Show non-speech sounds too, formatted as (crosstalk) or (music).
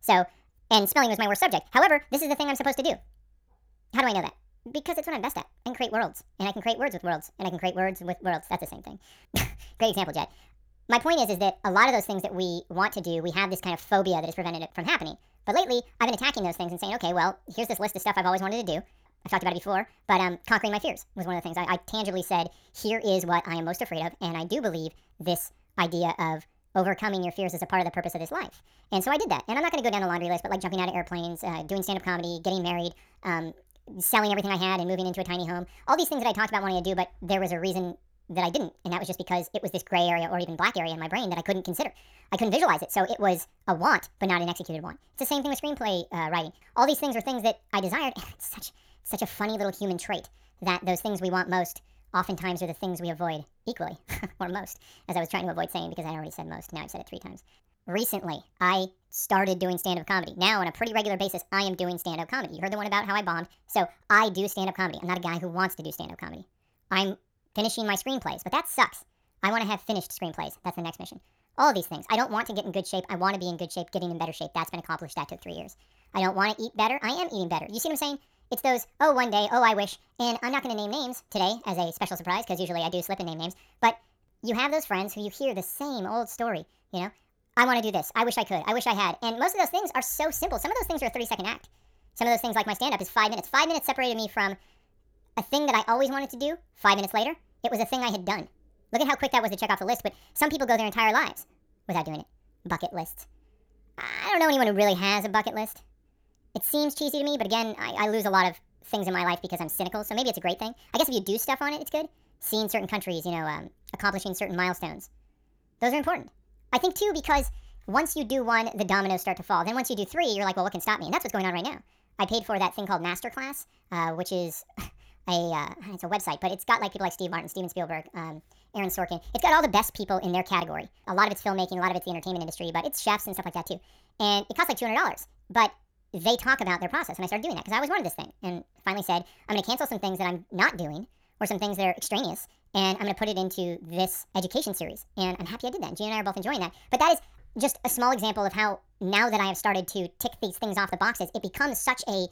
So, and spelling was my worst subject. However, this is the thing I'm supposed to do. How do I know that? Because it's what I'm best at. I can create worlds. And I can create words with worlds, and I can create words with worlds. That's the same thing. (laughs) Great example, Jet. My point is, is that a lot of those things that we want to do, we have this kind of phobia that has prevented it from happening. But lately, I've been attacking those things and saying, okay, well, here's this list of stuff I've always wanted to do. I've talked about it before, but um, conquering my fears was one of the things I, I tangibly said here is what I am most afraid of, and I do believe this. Idea of overcoming your fears as a part of the purpose of this life. And so I did that. And I'm not going to go down the laundry list, but like jumping out of airplanes, uh, doing stand up comedy, getting married, um, selling everything I had and moving into a tiny home, all these things that I talked about wanting to do, but there was a reason that I didn't. And that was just because it was this gray area or even black area in my brain that I couldn't consider. I couldn't visualize it. So it was a want, but not an executed want. It's the same thing with screenplay uh, writing. All these things were things that I desired. And it's such, it's such a funny little human trait that those things we want most oftentimes are the things we avoid equally, (laughs) or most. As I was trying to avoid saying because I had already said most. Now I've said it three times. Recently, I started doing stand-up comedy. Now, on a pretty regular basis, I am doing stand-up comedy. You heard the one about how I bombed. So. I do stand up comedy. I'm not a guy who wants to do stand up comedy. I'm finishing my screenplays, but that sucks. I want to have finished screenplays. That's the next mission. All of these things. I don't want to get in good shape. I want to be in good shape, getting in better shape. That's been accomplished. That took three years. I don't want to eat better. I am eating better. You see what I'm saying? It's those, oh, one day, oh, I wish and i'm not going to name names today as a special surprise because usually i do slip and name names but you have those friends who you hear the same old story you know i want to do this i wish i could i wish i had and most of those things are so simple some of those things are a 30 second act some of those things like my stand up is five minutes five minutes separated me from a thing that i always wanted to do five minutes later it was a thing i had done Look at how quick that was to check off the list, but some people go their entire lives without doing it. Bucket lists. I don't know anyone who really has a bucket list. It seems cheesy to me, but again, I, I lose a lot of things in my life because I'm cynical, so maybe it's a great thing. I guess if you do stuff on it, it's good. Seeing certain countries, you know, um, accomplishing certain milestones. Those are important. I think, too, because. Once you do one, the dominoes start to fall. Then once you do three, you're like, well, what can stop me? And that's what's going on right now. I paid for that thing called MasterClass, uh, which is a—it's uh, a website, but it's got like people like Steve Martin, Steven Spielberg, um, Aaron Sorkin. It's got all the best people in their category. A lot of it's filmmaking, a lot of it's the entertainment industry, but it's chefs and stuff like that too. And it costs like $200, but they talk about their process and i started doing that because i always wanted this thing and finally said i'm going to cancel some things that i'm not doing or some things that are extraneous and i'm going to put it into this education series and i'm happy i did that and gina and i are both enjoying that but that is just a small example of how now that i have started to tick these things off the boxes it becomes such a